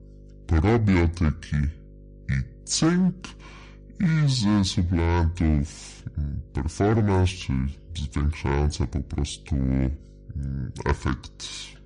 probiotyki i cynk. I z suplementów performance, czyli zwiększające po prostu efekt